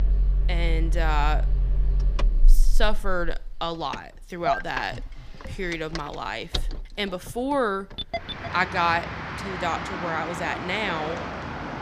and uh, suffered a lot throughout that period of my life. And before I got to the doctor where I was at now,